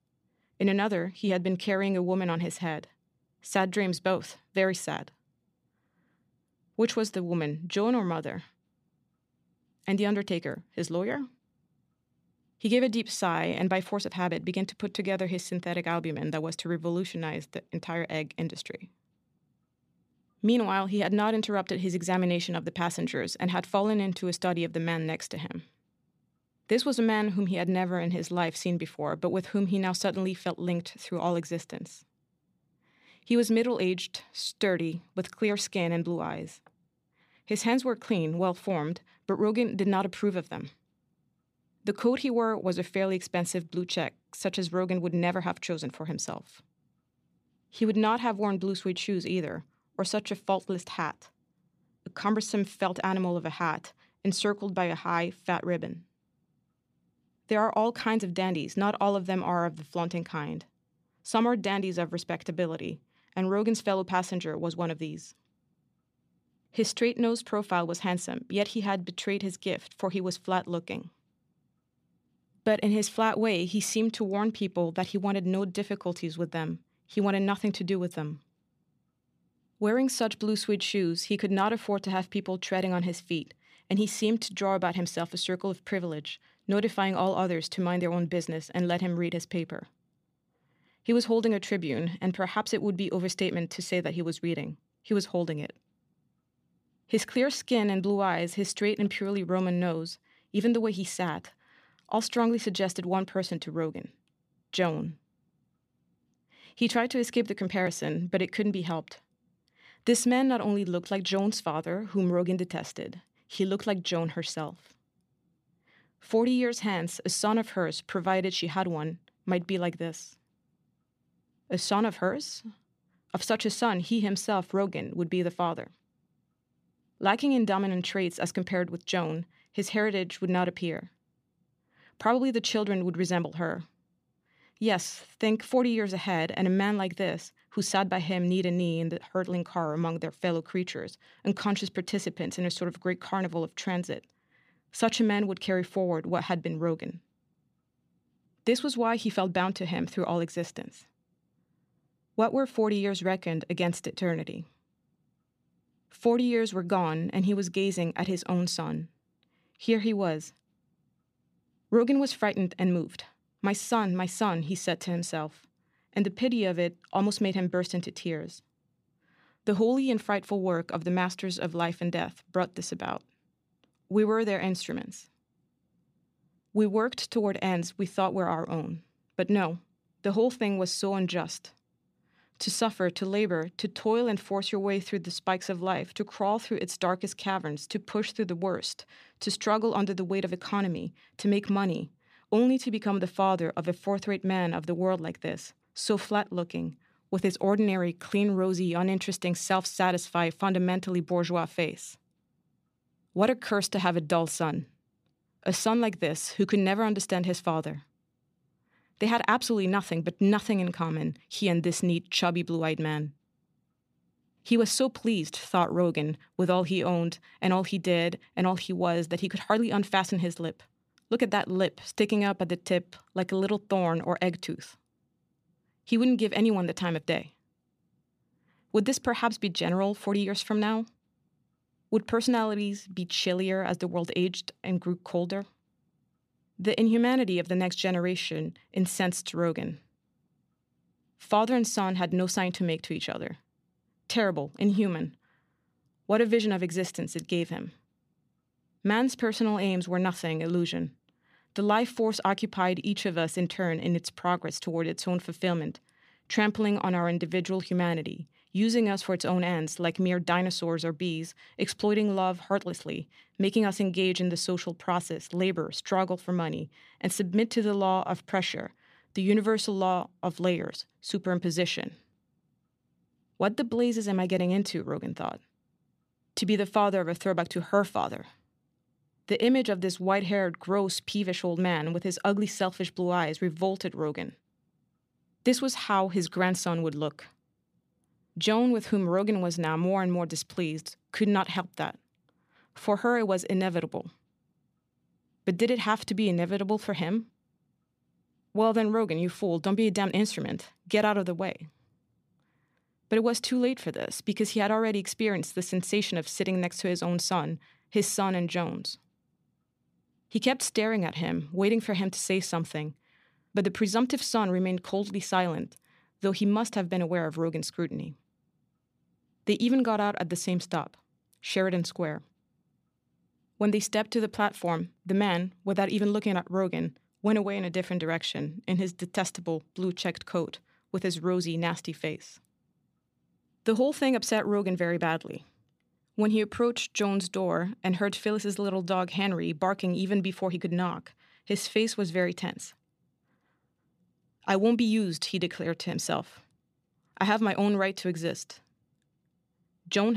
in another he had been carrying a woman on his head sad dreams both very sad which was the woman Joan or mother and the undertaker his lawyer he gave a deep sigh and by force of habit began to put together his synthetic albumen that was to revolutionize the entire egg industry Meanwhile, he had not interrupted his examination of the passengers and had fallen into a study of the man next to him. This was a man whom he had never in his life seen before, but with whom he now suddenly felt linked through all existence. He was middle aged, sturdy, with clear skin and blue eyes. His hands were clean, well formed, but Rogan did not approve of them. The coat he wore was a fairly expensive blue check, such as Rogan would never have chosen for himself. He would not have worn blue suede shoes either or such a faultless hat a cumbersome felt animal of a hat encircled by a high fat ribbon there are all kinds of dandies not all of them are of the flaunting kind some are dandies of respectability and rogan's fellow passenger was one of these. his straight nosed profile was handsome yet he had betrayed his gift for he was flat looking but in his flat way he seemed to warn people that he wanted no difficulties with them he wanted nothing to do with them wearing such blue suede shoes he could not afford to have people treading on his feet and he seemed to draw about himself a circle of privilege notifying all others to mind their own business and let him read his paper. he was holding a tribune and perhaps it would be overstatement to say that he was reading he was holding it his clear skin and blue eyes his straight and purely roman nose even the way he sat all strongly suggested one person to rogan joan he tried to escape the comparison but it couldn't be helped. This man not only looked like Joan's father, whom Rogan detested, he looked like Joan herself. Forty years hence, a son of hers, provided she had one, might be like this. A son of hers? Of such a son, he himself, Rogan, would be the father. Lacking in dominant traits as compared with Joan, his heritage would not appear. Probably the children would resemble her. Yes, think forty years ahead and a man like this. Who sat by him, knee to knee, in the hurtling car among their fellow creatures, unconscious participants in a sort of great carnival of transit, such a man would carry forward what had been Rogan. This was why he felt bound to him through all existence. What were 40 years reckoned against eternity? 40 years were gone, and he was gazing at his own son. Here he was. Rogan was frightened and moved. My son, my son, he said to himself. And the pity of it almost made him burst into tears. The holy and frightful work of the masters of life and death brought this about. We were their instruments. We worked toward ends we thought were our own. But no, the whole thing was so unjust. To suffer, to labor, to toil and force your way through the spikes of life, to crawl through its darkest caverns, to push through the worst, to struggle under the weight of economy, to make money, only to become the father of a fourth rate man of the world like this. So flat looking, with his ordinary, clean, rosy, uninteresting, self satisfied, fundamentally bourgeois face. What a curse to have a dull son. A son like this who could never understand his father. They had absolutely nothing but nothing in common, he and this neat, chubby, blue eyed man. He was so pleased, thought Rogan, with all he owned and all he did and all he was that he could hardly unfasten his lip. Look at that lip sticking up at the tip like a little thorn or egg tooth. He wouldn't give anyone the time of day. Would this perhaps be general 40 years from now? Would personalities be chillier as the world aged and grew colder? The inhumanity of the next generation incensed Rogan. Father and son had no sign to make to each other. Terrible, inhuman. What a vision of existence it gave him. Man's personal aims were nothing, illusion. The life force occupied each of us in turn in its progress toward its own fulfillment, trampling on our individual humanity, using us for its own ends like mere dinosaurs or bees, exploiting love heartlessly, making us engage in the social process, labor, struggle for money, and submit to the law of pressure, the universal law of layers, superimposition. What the blazes am I getting into, Rogan thought? To be the father of a throwback to her father. The image of this white-haired, gross, peevish old man with his ugly, selfish blue eyes revolted Rogan. This was how his grandson would look. Joan, with whom Rogan was now more and more displeased, could not help that. For her it was inevitable. But did it have to be inevitable for him? Well then, Rogan, you fool, don't be a damn instrument. Get out of the way. But it was too late for this, because he had already experienced the sensation of sitting next to his own son, his son and Jones. He kept staring at him, waiting for him to say something, but the presumptive son remained coldly silent, though he must have been aware of Rogan's scrutiny. They even got out at the same stop, Sheridan Square. When they stepped to the platform, the man, without even looking at Rogan, went away in a different direction, in his detestable blue checked coat, with his rosy, nasty face. The whole thing upset Rogan very badly. When he approached Joan's door and heard Phyllis's little dog, Henry, barking even before he could knock, his face was very tense. I won't be used, he declared to himself. I have my own right to exist. Joan